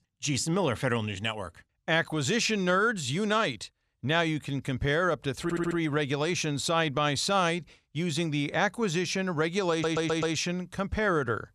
Jason Miller, Federal News Network. Acquisition nerds unite. Now you can compare up to three regulations side by side. Using the Acquisition Regulation Comparator.